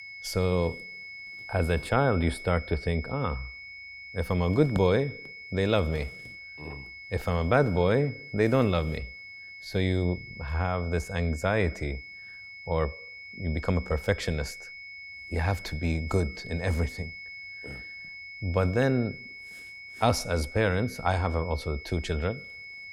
So, as a child, you start to think ah, if I'm a good boy, they love me. Mm. If I'm a bad boy, they don't love me. So, you have this anxiety, or you become a perfectionist. You have to be good in everything. Mm. But then, us as parents, I have also two children,